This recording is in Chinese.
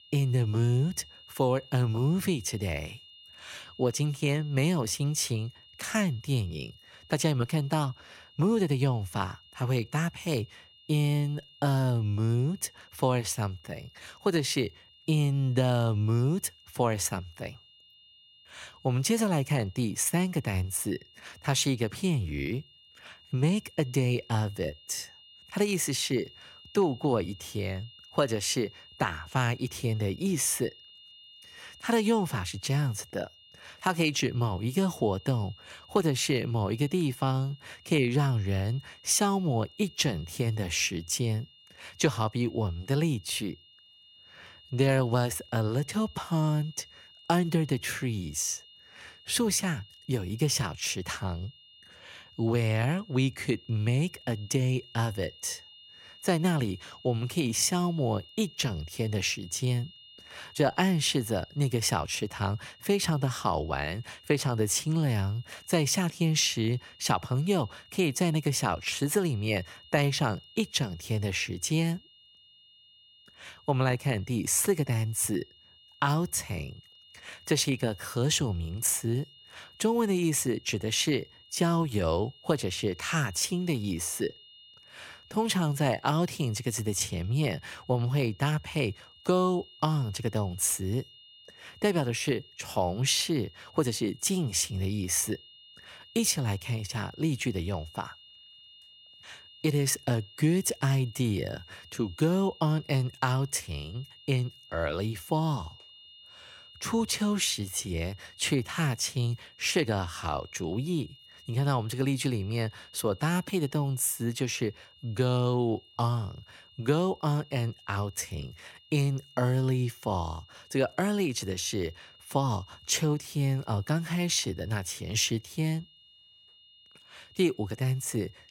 in the mood for a movie today。”我今天没有心情看电影。大家有没有看到 mood 的用法？它会搭配 in a mood for something，或者是 in the mood for something。我们接着来看第三个单词，它是一个片语，make a day of it。它的意思是度过一天，或者是打发一天的意思。它的用法是这样子的。它可以指某一个活动，或者是某一个地方，可以让人消磨一整天的时间。就好比我们的例句：There was a little pond under the trees，树下有一个小池塘，where we could make a day of it，在那里我们可以消磨一整天的时间。这暗示着那个小池塘非常的好玩，非常的清凉。在夏天时，小朋友可以在那个小池子里面待上一整天的时间。我们来看第四个单词 outing，这是一个可数名词，中文的意思指的是郊游或者是踏青的意思。通常在 outing 这个字的前面，我们会搭配 go on 这个动词，代表的是从事或者是进行的意思。一起来看一下例句的用法。It is a good idea to go on an outing in early fall。初秋时节去踏青是个好主意。你看到我们这个例句里面所搭配的动词就是 go on, go on an outing in early fall。这个 early 指的是 fall 秋天，哦、呃，刚开始的那前十天。第五个单词